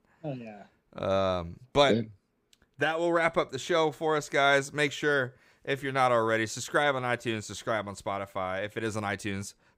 Um but yeah. that will wrap up the show for us, guys. Make sure. If you're not already, subscribe on iTunes, subscribe on Spotify. If it is on iTunes,